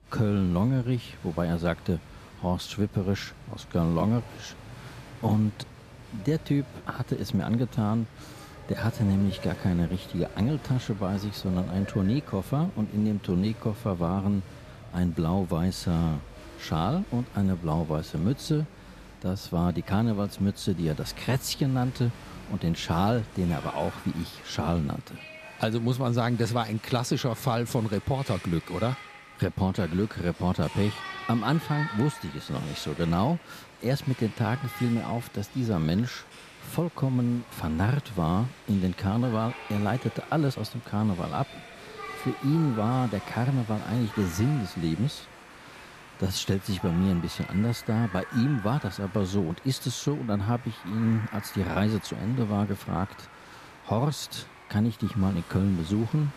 Köln-Longerich, wobei er sagte Horst Schwipperisch aus Köln-Longerich. Und der Typ hatte es mir angetan. Der hatte nämlich gar keine richtige Angeltasche bei sich, sondern einen Tourneekoffer. Und in dem Tourneekoffer waren ein blau-weißer... Schal und eine blau-weiße Mütze. Das war die Karnevalsmütze, die er das Krätzchen nannte, und den Schal, den er aber auch wie ich Schal nannte. Also muss man sagen, das war ein klassischer Fall von Reporterglück, oder? Reporterglück, Reporterpech. Am Anfang wusste ich es noch nicht so genau. Erst mit den Tagen fiel mir auf, dass dieser Mensch vollkommen vernarrt war in den Karneval. Er leitete alles aus dem Karneval ab. Für ihn war der Karneval eigentlich der Sinn des Lebens. Das stellt sich bei mir ein bisschen anders dar. Bei ihm war das aber so und ist es so. Und dann habe ich ihn, als die Reise zu Ende war, gefragt, Horst, kann ich dich mal in Köln besuchen?